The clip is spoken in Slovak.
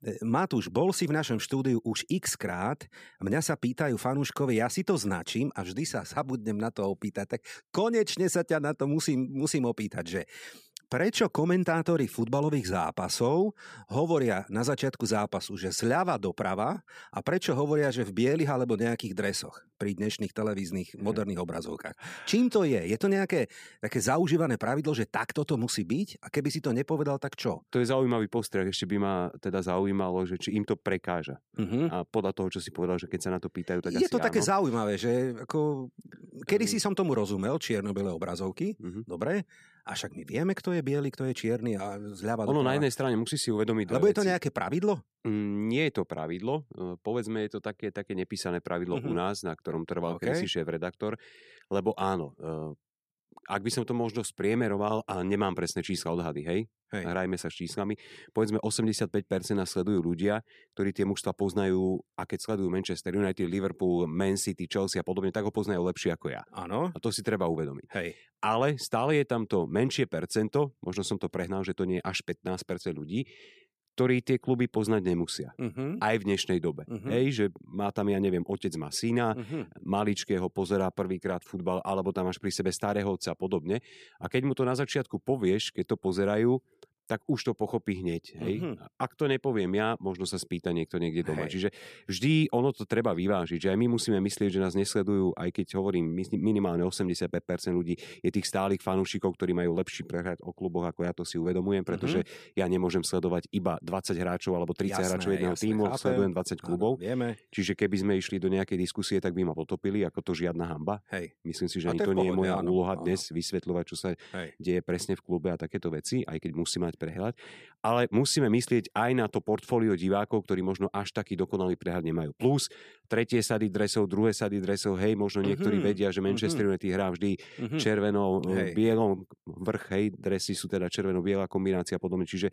Matúš, bol si v našom štúdiu už x krát, mňa sa pýtajú fanúškovi, ja si to značím a vždy sa zabudnem na to opýtať, tak konečne sa ťa na to musím, musím opýtať, že Prečo komentátori futbalových zápasov hovoria na začiatku zápasu že zľava doprava a prečo hovoria že v bielých alebo nejakých dresoch pri dnešných televíznych moderných obrazovkách. Čím to je? Je to nejaké také zaužívané pravidlo, že tak toto musí byť? A keby si to nepovedal, tak čo? To je zaujímavý postreh, ešte by ma teda zaujímalo, že či im to prekáža. Uh-huh. A podľa toho, čo si povedal, že keď sa na to pýtajú, tak je asi. Je to také áno. zaujímavé, že ako kedy uh-huh. si som tomu rozumel čiernobiele obrazovky, uh-huh. dobre? A však my vieme, kto je biely, kto je čierny a zľava... Ono na jednej strane musí si uvedomiť... Lebo je veci. to nejaké pravidlo? Mm, nie je to pravidlo. Povedzme, je to také, také nepísané pravidlo uh-huh. u nás, na ktorom trval okay. kresíšev redaktor. Lebo áno... Ak by som to možnosť priemeroval a nemám presné čísla odhady, hej, hej. hrajme sa s číslami, povedzme 85% sledujú ľudia, ktorí tie mužstva poznajú a keď sledujú Manchester United, Liverpool, Man City, Chelsea a podobne, tak ho poznajú lepšie ako ja. Áno. A to si treba uvedomiť. Hej. Ale stále je tam to menšie percento, možno som to prehnal, že to nie je až 15% ľudí, ktorý tie kluby poznať nemusia. Uh-huh. Aj v dnešnej dobe. Uh-huh. Hej, že má tam, ja neviem, otec má syna, uh-huh. maličkého ho pozera prvýkrát futbal, alebo tam máš pri sebe starého otca a podobne. A keď mu to na začiatku povieš, keď to pozerajú tak už to pochopí hneď. Hej? Mm-hmm. Ak to nepoviem ja, možno sa spýta niekto niekde doma. Hej. Čiže vždy ono to treba vyvážiť. Že aj my musíme myslieť, že nás nesledujú, aj keď hovorím, minimálne 85% ľudí je tých stálych fanúšikov, ktorí majú lepší prehľad o kluboch, ako ja to si uvedomujem, pretože mm-hmm. ja nemôžem sledovať iba 20 hráčov alebo 30 Jasné, hráčov jedného tímu, sledujem 20 klubov. Ano, čiže keby sme išli do nejakej diskusie, tak by ma potopili ako to žiadna hamba. Hej. Myslím si, že ani to vpohodne, nie je moja úloha áno, dnes áno. vysvetľovať, čo sa hej. deje presne v klube a takéto veci, aj keď musí mať ale musíme myslieť aj na to portfólio divákov, ktorí možno až taký dokonalý prehľad nemajú. Plus tretie sady dresov, druhé sady dresov, hej, možno niektorí vedia, že Manchester United hrá vždy červenou, bielou, vrch, hej, dresy sú teda červeno biela kombinácia a podobne, čiže